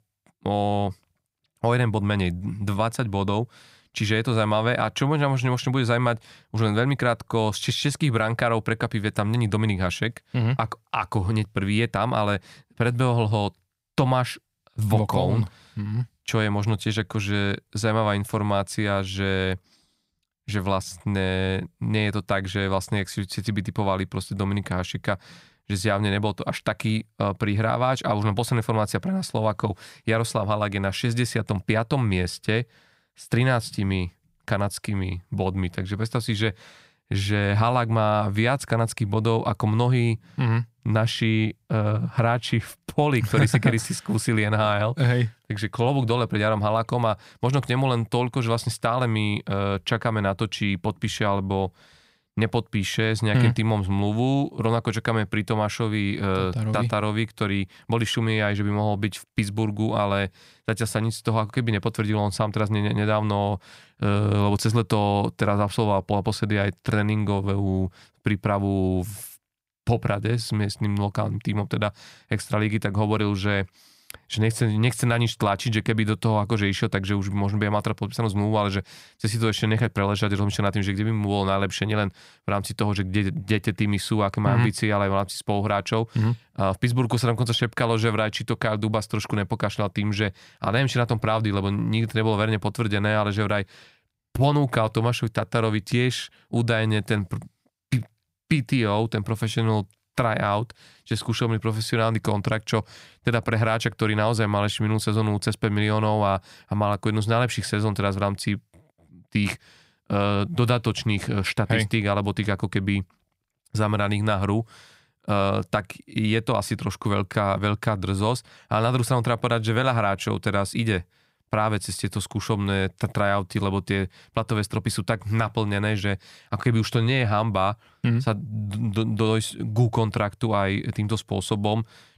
o 1 o, o bod menej, 20 bodov. Čiže je to zaujímavé. A čo možno bude zaujímať, už len veľmi krátko, z čes, českých brankárov pre tam není Dominik Hašek, uh-huh. ako, ako hneď prvý je tam, ale predbehol ho Tomáš Vokón. Uh-huh. Čo je možno tiež akože zaujímavá informácia, že že vlastne nie je to tak, že vlastne, ak si, by typovali proste Dominika Hašeka, že zjavne nebol to až taký uh, prihrávač. A už na posledná informácia pre nás Slovákov, Jaroslav Halak je na 65. mieste s 13. kanadskými bodmi. Takže predstav si, že že Halak má viac kanadských bodov ako mnohí mm. naši hráči v poli, ktorí si, si skúsili NHL. Hej. Takže klobúk dole pred Jarom Halakom a možno k nemu len toľko, že vlastne stále my čakáme na to, či podpíše alebo nepodpíše s nejakým hmm. tímom zmluvu. Rovnako čakáme pri Tomášovi, Tatarovi, ktorí boli šumy aj, že by mohol byť v Pittsburghu, ale zatiaľ sa nič z toho ako keby nepotvrdilo. On sám teraz nedávno, lebo cez leto teraz absolvoval po posledy aj tréningovú prípravu v Poprade s miestnym lokálnym tímom, teda Extra Lígy, tak hovoril, že že nechce, nechce, na nič tlačiť, že keby do toho akože išiel, takže už by možno by ja mal teraz zmluvu, ale že chce si to ešte nechať preležať, sa nad tým, že kde by mu bolo najlepšie, nielen v rámci toho, že kde deti de tými sú, aké má ambície, ale aj v rámci spoluhráčov. A uh-huh. v Pittsburghu sa tam konca šepkalo, že vraj či to Kyle Dubas trošku nepokašľal tým, že... A neviem, či na tom pravdy, lebo nikdy nebolo verne potvrdené, ale že vraj ponúkal Tomášovi Tatarovi tiež údajne ten... PTO, P- P- ten Professional Try out, že skúšal mi profesionálny kontrakt, čo teda pre hráča, ktorý naozaj mal ešte minulú sezónu 5 miliónov a, a mal ako jednu z najlepších sezón teraz v rámci tých e, dodatočných štatistik hey. alebo tých ako keby zameraných na hru, e, tak je to asi trošku veľká, veľká drzosť. Ale na druhú stranu, treba povedať, že veľa hráčov teraz ide Práve cez tieto skúšobné tryouty, lebo tie platové stropy sú tak naplnené, že ako keby už to nie je hamba, mm-hmm. sa do, do, kontraktu aj týmto spôsobom.